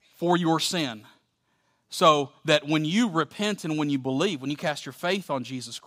for your sin so that when you repent and when you believe when you cast your faith on Jesus